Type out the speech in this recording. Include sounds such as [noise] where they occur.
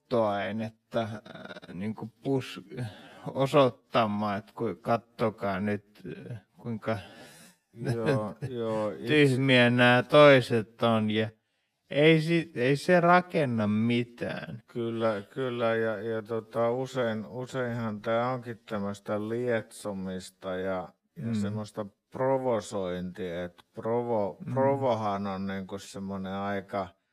niin pus, osoittamaan, että kun, katsokaa nyt kuinka joo, [tysmiä] itse... nämä toiset on ja ei, ei, se rakenna mitään. Kyllä, kyllä. ja, ja tota, usein, useinhan tämä onkin tämmöistä lietsomista ja, mm. ja semmoista provosointia, Et provo, provohan on niin semmoinen aika